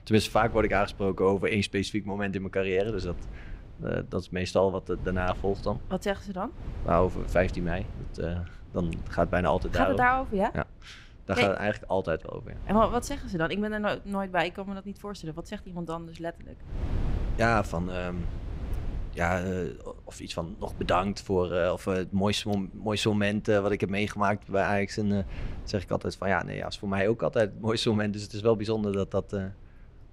Tenminste, vaak word ik aangesproken over één specifiek moment in mijn carrière, dus dat, uh, dat is meestal wat daarna volgt dan. Wat zeggen ze dan? Maar over 15 mei, dat, uh, dan gaat het bijna altijd daarover. Gaat daarom. het daarover, ja? Ja, daar ja. gaat het eigenlijk altijd wel over, ja. En wat, wat zeggen ze dan? Ik ben er no- nooit bij, ik kan me dat niet voorstellen. Wat zegt iemand dan dus letterlijk? Ja, van... Um... Ja, of iets van nog bedankt voor uh, of het mooiste moment uh, wat ik heb meegemaakt bij eigenlijk uh, Dat zeg ik altijd van, ja, nee, het ja, is voor mij ook altijd het mooiste moment. Dus het is wel bijzonder dat, dat,